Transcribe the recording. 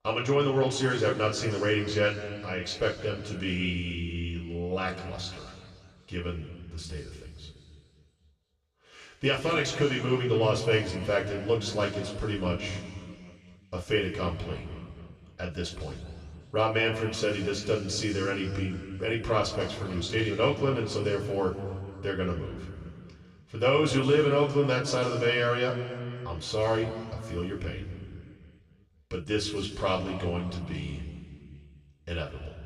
I'm enjoying the World Series. I have not seen the ratings yet. I expect them to be lackluster given the state of things. The Athletics could be moving to Las Vegas. In fact, it looks like it's pretty much a fait accompli at this point. Rob Manfred said he just doesn't see there any being any prospects for a new stadium in Oakland and so therefore they're going to move. For those who live in Oakland, that side of the Bay Area, I'm sorry. I feel your pain. But this was probably going to be Inevitable.